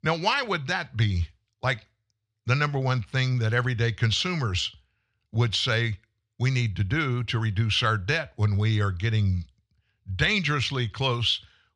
Now, why would that be like the number one thing that everyday consumers would say we need to do to reduce our debt when we are getting? dangerously close